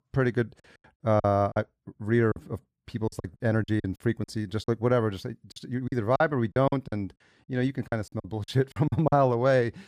pretty good uh I, reader of, of people's like energy and frequency just like whatever just like just, you either vibe or we don't and you know you can kind of smell bullshit from a mile away